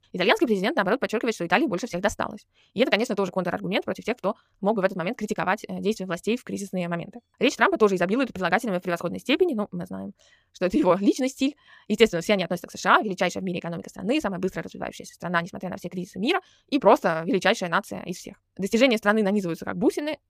Итальянский президент, наоборот, подчеркивает, что Италии больше всех досталось. И это, конечно, тоже контраргумент против тех, кто Мог бы в этот момент критиковать действия властей в кризисные моменты. Речь Трампа тоже изобилует предлагателями в превосходной степени. Но ну, мы знаем, что это его личный стиль. Естественно, все они относятся к США, величайшая в мире экономика страны, самая быстрая развивающаяся страна, несмотря на все кризисы мира, и просто величайшая нация из всех. Достижения страны нанизываются как бусины.